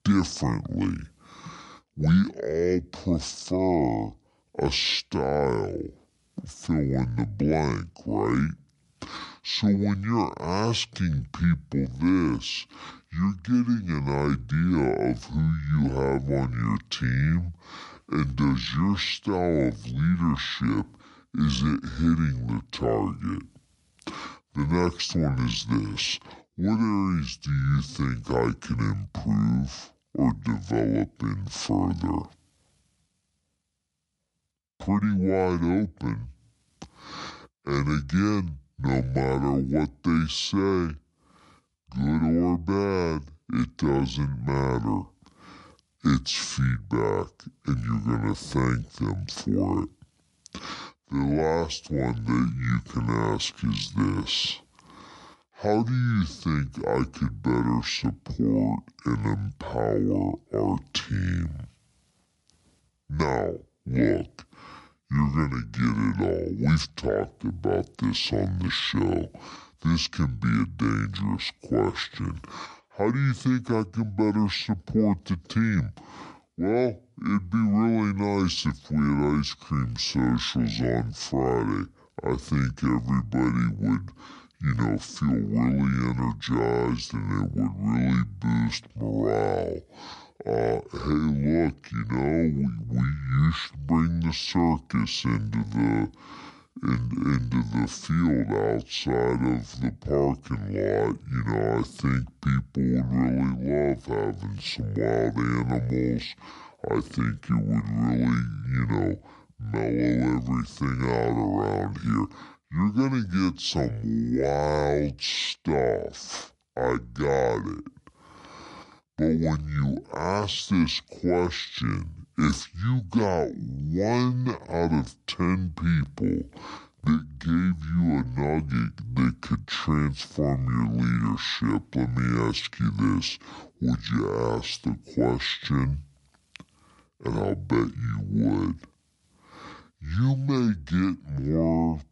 differently. We all prefer a style, fill in the blank, right? So when you're asking people this, you're getting an idea of who you have on your team and does your style of leadership, is it hitting the target? The next one is this What areas do you think I can improve or develop in further? Pretty wide open. And again, no matter what they say, Good or bad, it doesn't matter. It's feedback, and you're going to thank them for it. The last one that you can ask is this How do you think I could better support and empower our team? Now look, you're going to get it all. We've talked about this on the show. This can be a dangerous question. How do you think I can better support the team? Well, it'd be really nice if we had ice cream socials on Friday. I think everybody would, you know, feel really energized and it would really boost morale. Uh, hey, look, you know, we, we you should bring the circus into the in, into the field outside of the parking lot. You know, I think people would really love having some wild animals. I think it would really, you know, mellow everything out around here. You're going to get some. Wild stuff. I got it. But when you ask this question, if you got one out of 10 people that gave you a nugget that could transform your leadership, let me ask you this would you ask the question? And I'll bet you would. You may get more